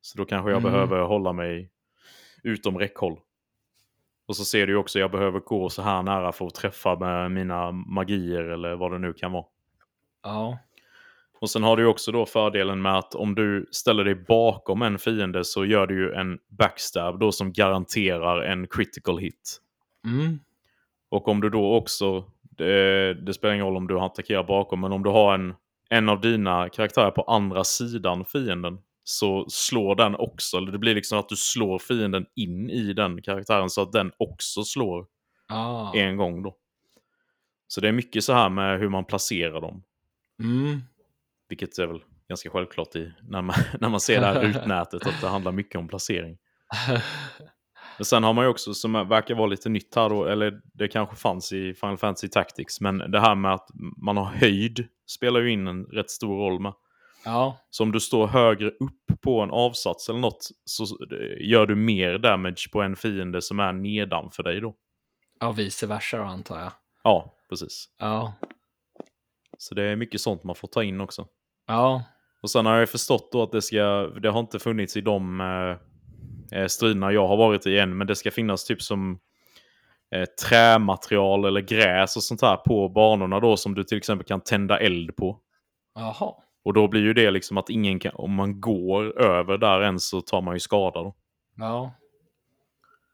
Så då kanske jag mm. behöver hålla mig utom räckhåll. Och så ser du också, jag behöver gå så här nära för att träffa med mina magier eller vad det nu kan vara. Ja. Oh. Och sen har du också då fördelen med att om du ställer dig bakom en fiende så gör du ju en backstab då som garanterar en critical hit. Mm. Och om du då också, det, det spelar ingen roll om du attackerar bakom, men om du har en, en av dina karaktärer på andra sidan fienden så slår den också, Eller det blir liksom att du slår fienden in i den karaktären så att den också slår ah. en gång då. Så det är mycket så här med hur man placerar dem. Mm. Vilket är väl ganska självklart i, när, man, när man ser det här utnätet att det handlar mycket om placering. Men sen har man ju också, som verkar vara lite nytt här då, eller det kanske fanns i Final Fantasy Tactics, men det här med att man har höjd spelar ju in en rätt stor roll med. Ja. Så om du står högre upp på en avsats eller något så gör du mer damage på en fiende som är nedanför dig då. Ja, vice versa då, antar jag. Ja, precis. Ja. Så det är mycket sånt man får ta in också. Ja. Och sen har jag förstått då att det ska, det har inte funnits i de striderna jag har varit i än, men det ska finnas typ som trämaterial eller gräs och sånt här på banorna då som du till exempel kan tända eld på. Jaha. Och då blir ju det liksom att ingen kan, om man går över där ens så tar man ju skada då. Ja.